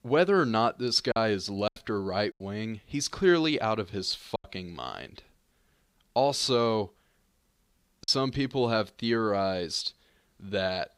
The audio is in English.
Whether or not this guy is left or right wing, he's clearly out of his fucking mind. Also, some people have theorized that